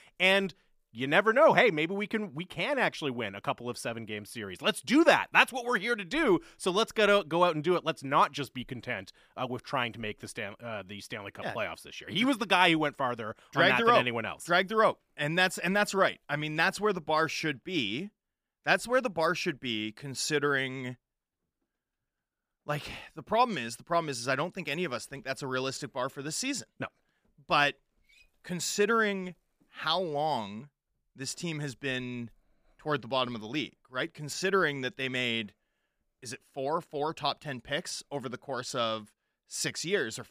and. You never know. Hey, maybe we can we can actually win a couple of seven game series. Let's do that. That's what we're here to do. So let's go out, go out and do it. Let's not just be content uh, with trying to make the, Stan, uh, the Stanley Cup yeah. playoffs this year. He was the guy who went farther Drag on that the rope. than anyone else. Drag the rope, and that's and that's right. I mean, that's where the bar should be. That's where the bar should be, considering like the problem is the problem is is I don't think any of us think that's a realistic bar for this season. No, but considering how long this team has been toward the bottom of the league right considering that they made is it four four top ten picks over the course of six years or